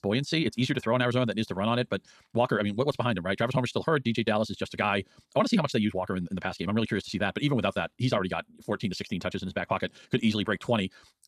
buoyancy. It's easier to throw on Arizona than it is to run on it. But Walker, I mean, what, what's behind him, right? Travis Homer's still hurt. DJ Dallas is just a guy. I want to see how much they use Walker in, in the past game. I'm really curious to see that. But even without that, he's already got 14 to 16 touches in his back pocket, could easily break 20.